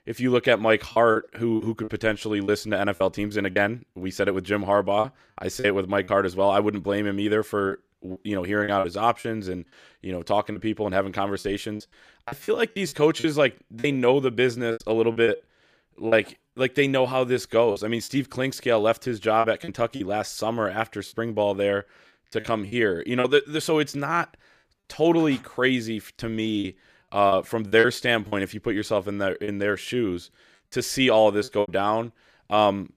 If you look at Mike Hart, who who could potentially listen to NFL teams, and again we said it with Jim Harbaugh, I say it with Mike Hart as well. I wouldn't blame him either for you know hearing out his options and you know talking to people and having conversations. I feel like these coaches like they know the business a little bit, like like they know how this goes. I mean, Steve Klinkscale left his job at Kentucky last summer after spring ball there to come here. You know, the, the, so it's not totally crazy to me. Uh, from their standpoint, if you put yourself in their, in their shoes to see all of this go down, um,